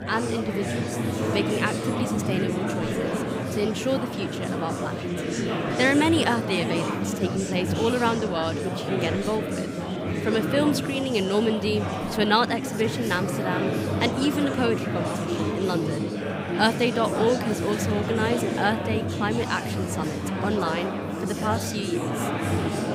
and individuals making actively sustainable choices to ensure the future of our planet. There are many Earth Day events taking place all around the world which you can get involved with, from a film screening in Normandy to an art exhibition in Amsterdam, and even a poetry competition in London. Earthday.org has also organised an Earth Day Climate Action Summit online for the past few years.